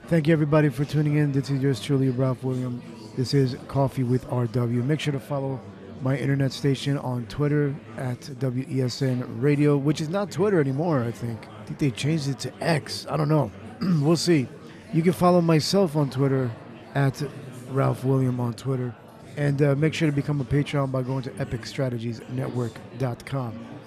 Thank you everybody for tuning in. This is yours truly, Ralph William. This is Coffee with RW. Make sure to follow my internet station on Twitter at WESN Radio, which is not Twitter anymore, I think. I think they changed it to X. I don't know. we'll see. You can follow myself on Twitter at Ralph William on Twitter. And uh, make sure to become a Patreon by going to epicstrategiesnetwork.com.